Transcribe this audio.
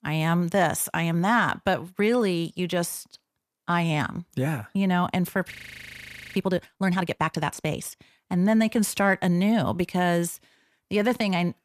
I am this, I am that. But really, you just I am. Yeah. You know, and for people to learn how to get back to that space and then they can start anew because the other thing I